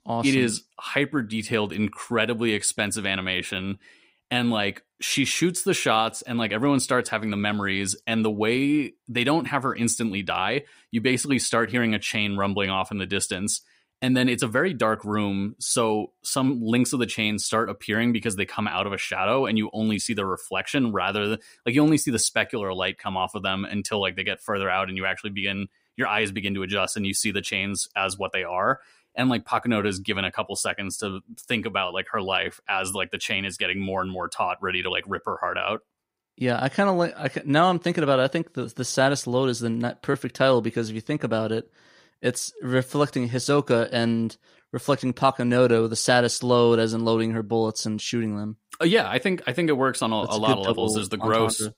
awesome. it is hyper detailed, incredibly expensive animation and like she shoots the shots and like everyone starts having the memories and the way they don't have her instantly die, you basically start hearing a chain rumbling off in the distance. And then it's a very dark room. So some links of the chains start appearing because they come out of a shadow and you only see the reflection rather than like you only see the specular light come off of them until like they get further out and you actually begin your eyes begin to adjust and you see the chains as what they are. And like Pokinoda is given a couple seconds to think about like her life as like the chain is getting more and more taut, ready to like rip her heart out. Yeah. I kind of like ca- now I'm thinking about it. I think the, the saddest load is the not perfect title because if you think about it, it's reflecting Hisoka and reflecting pokonoto with the saddest load, as in loading her bullets and shooting them. Uh, yeah, I think I think it works on a, a, a lot of levels. There's the entendre. gross,